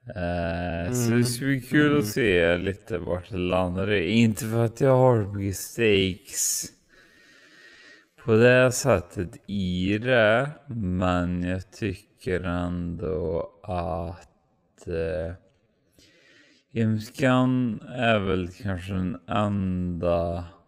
Så det skulle bli kul mm. att se lite vart det landar Inte för att jag har så mycket stakes på det här sättet i det. Men jag tycker ändå att James uh, Gunn är väl kanske den enda.